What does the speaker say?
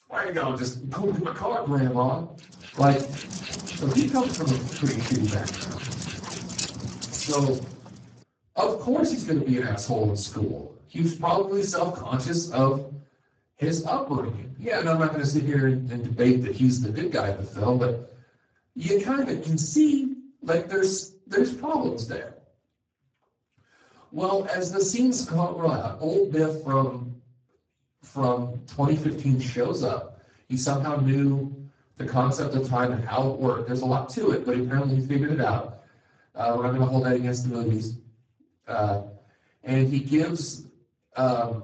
where are you going just going to get my car grandma like so he comes from a pretty shitty background so of course he's going to be an asshole in school he's probably self-conscious of his upbringing yeah and i'm not going to sit here and, and debate that he's the good guy of the film but you kind of can see like there's there's problems there. Well, as the scenes roll out, old Biff from from 2015 shows up. He somehow knew the concept of time and how it worked. There's a lot to it, but apparently he figured it out. Uh, we're not going to hold that against the movies. Uh, and he gives um,